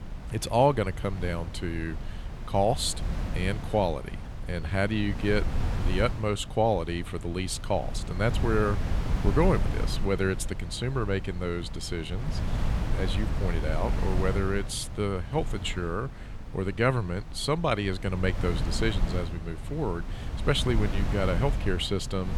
it's all gonna come down to cost and quality. And how do you get the utmost quality for the least cost? And that's where we're going with this, whether it's the consumer making those decisions. As you've pointed out, or whether it's the health insurer or the government somebody is going to make those decisions as we move forward especially when you've got a healthcare system